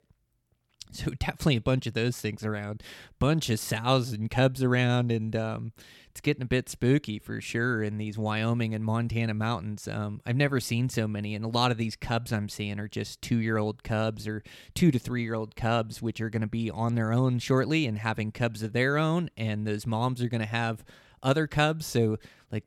So definitely a bunch of those things around. Bunch of sows and cubs around and um it's getting a bit spooky for sure in these Wyoming and Montana mountains. Um I've never seen so many and a lot of these cubs I'm seeing are just two year old cubs or two to three year old cubs which are gonna be on their own shortly and having cubs of their own and those moms are gonna have other cubs, so